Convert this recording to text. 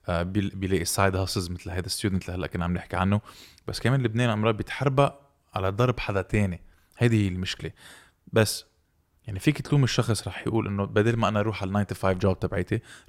بي... بيلاقي سايد هاسز مثل هذا ستودنت اللي هلا كنا عم نحكي عنه بس كمان اللبناني عم بيتحربق على ضرب حدا تاني هذه هي المشكله بس يعني فيك تلوم الشخص رح يقول انه بدل ما انا اروح على ال9 5 جوب تبعيتي